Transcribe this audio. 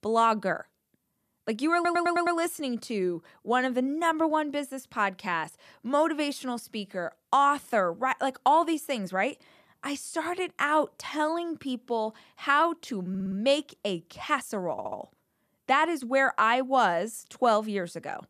blogger like you are listening to one of the number one business podcasts motivational speaker author right like all these things right I started out telling people how to make a casserole that is where I was 12 years ago